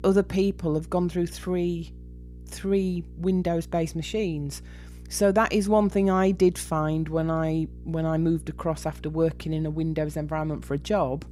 other people have gone through three, three Windows based machines. So that is one thing I did find when I when I moved across after working in a Windows environment for a job,